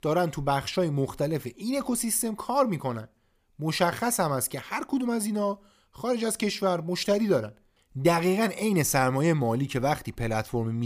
دارن تو بخش های مختلف این اکوسیستم کار میکنن مشخص هم است که هر کدوم از اینا خارج از کشور مشتری دارن دقیقا عین سرمایه مالی که وقتی پلتفرم